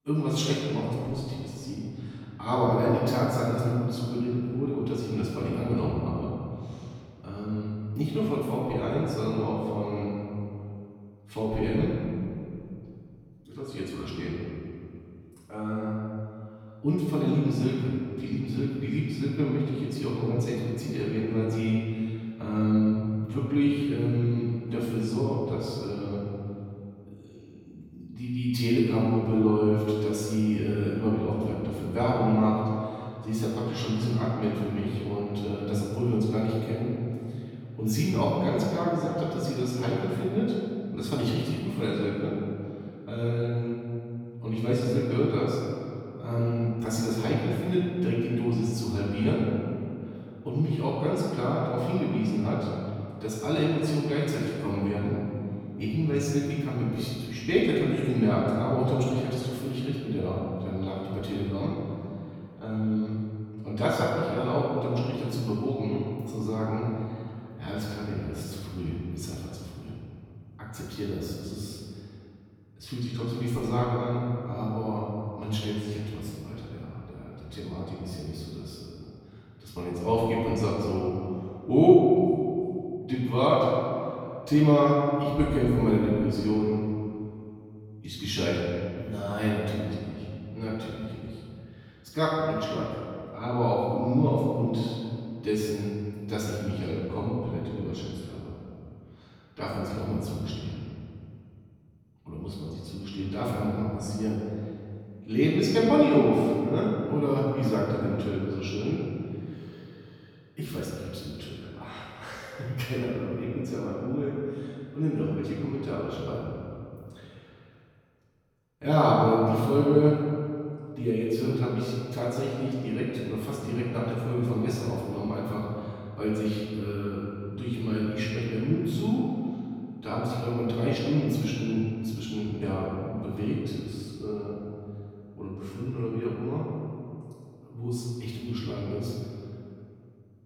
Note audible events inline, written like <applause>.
irgendwas Schlechtem auf was Positives ziehen aber allein die Tatsache, dass mir gut zugeredet wurde und dass ich mir das vor allen Dingen angenommen habe, ähm, nicht nur von VP1, sondern auch von VPM, das lasse ich jetzt so da stehen, äh, und von der lieben Silke. Die lieben Silke, die lieben Silke möchte ich jetzt hier auch mal ganz explizit erwähnen, weil sie ähm, wirklich ähm, dafür sorgt, dass äh, die die Telegram-Gruppe läuft, dass sie äh, immer wieder auch dafür Werbung macht. Sie ist ja praktisch schon wie so ein Admin für mich und äh, das obwohl wir uns gar nicht kennen. Und sie mir auch ganz klar gesagt hat, dass sie das heikel findet und das fand ich richtig gut von der Silke ähm, und ich weiß, die Silke hört das, ähm, dass sie das heikel findet, direkt die Dosis zu halbieren und mich auch ganz klar darauf hingewiesen hat, dass alle Emotionen gleichzeitig kommen werden. Hinweis, kam ein bisschen zu spät, das habe ich gemerkt. Aber unterm Strich hattest du völlig recht mit deiner, mit deiner Nachricht bei Telegram. Ähm, und das hat mich dann auch unterm Strich dazu bewogen zu sagen, ja, alles klar, Digga, es ist zu früh, ist einfach zu früh. Akzeptiere das. das ist, es fühlt sich trotzdem wie Versagen an, aber man stellt sich ja trotzdem weiter. Der, der, der Thematik ist ja nicht so, dass, dass man jetzt aufgibt und sagt so, oh, dit war's. Thema, ich bekämpfe meine Depression, ist gescheitert. Nein, natürlich nicht. Natürlich nicht. Es gab einen Rückschlag, aber auch nur aufgrund dessen, dass ich mich halt komplett überschätzt habe. Darf man sich auch mal zugestehen? Oder muss man sich zugestehen? Darf einem auch mal passieren. Leben ist kein Ponyhof. Oder wie sagte Wim Tölke so schön? Ich weiß nicht, ob es Türke war. <laughs> Keine Ahnung. Ihr könnt es ja mal googeln und in irgendwelche Kommentare schreiben. Ja, aber die Folge, die er jetzt hört, habe ich tatsächlich direkt oder fast direkt nach der Folge von gestern aufgenommen, einfach, weil sich äh, durch mein, ich spreche mir Mut zu. Da haben sich gerade mal drei Stunden zwischen zwischen ja bewegt, das, äh, oder befunden oder wie auch immer, wo es echt umgeschlagen ist